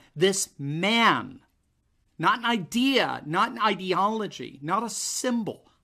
this man, not an idea, not an ideology, not a symbol,